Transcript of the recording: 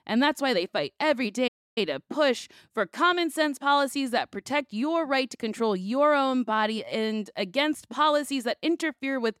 And that's why they fight every day to push for common sense policies that protect your right to control your own body and against policies that interfere with